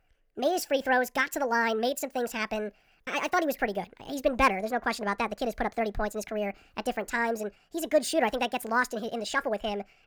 Made his free throws, got to the line, made some things happen. I I thought he was pretty good. He's been better. There's no question about that. The kid has put up 30 points in his career at different times, and he's a good shooter. I think that gets lost in in the shuffle with him